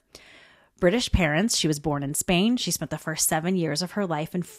British parents, she was born in Spain. She spent the first seven years of her life in